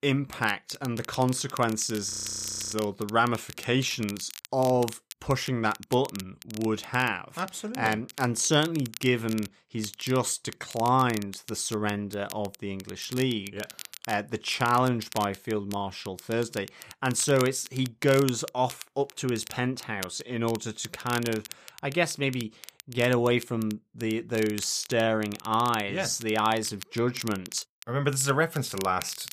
impact and the consequences or the ramifications of pushing that button would have. Absolutely. Um, and certainly given he's just declined the surrender of the English league. Yeah. Uh, The challenge by Field Marshal Thursday. And so it's, he goes off up to his penthouse in order to kind of, I guess, maybe get away from the, those staring eyes, the eyes of judgment. Remember this is a reference to last